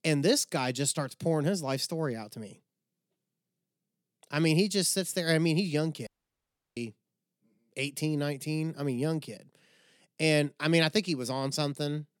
And this guy just starts pouring his life story out to me. I mean, he just sits there. I mean, he's a young kid, 18, 19. I mean, young kid. And I mean, I think he was on something,